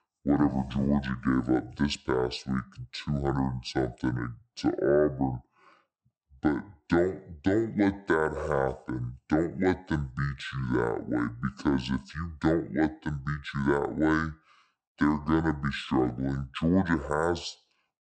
whatever mm-hmm. Georgia gave up this past week, two hundred something to, to Auburn. But don't don't let that happen. Don't let them beat you that way. Because if you don't let them beat you that way, they're going to be struggling. Georgia has